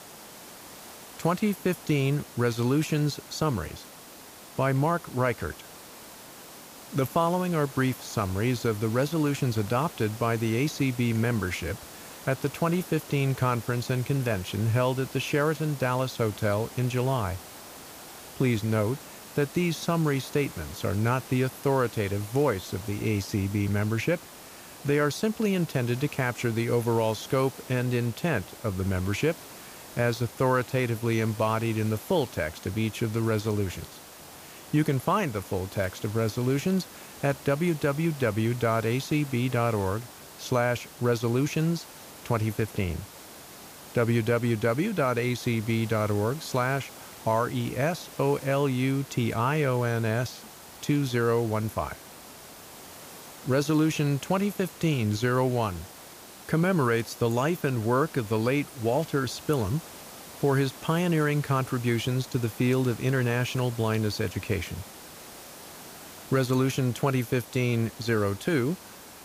Resolutions Summaries by Mark Reichert the following are brief summaries of the resolutions adopted by the ACB membership at the 2015 conference and convention held at the Sheraton Dallas Hotel in July. Please note that these summary statements are not the authoritative voice of the ACB membership. They are simply intended to capture the overall scope and intent of the membership as authoritatively embodied in the full text of each of the resolutions. You can find the full text of resolutions at www.acb.org/resolutions2015. www.acb.org/resolutions2015. Resolution twenty fifteen zero one commemorates the life and work of the late Walter Spillam. For his pioneering contributions to the field of international blindness education. Resolution 2015 02